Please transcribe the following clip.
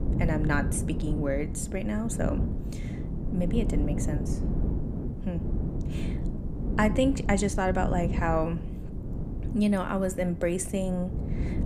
and i'm not speaking words right now so maybe it didn't make sense hmm. i think i just thought about like how you know i was embracing